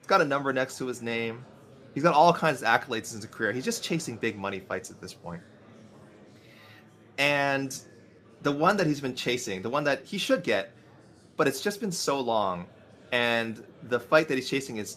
got a number next to his name. He's got all kinds of accolades in his career. He's just chasing big money fights at this point. And the one that he's been chasing, the one that he should get, but it's just been so long. And the fight that he's chasing is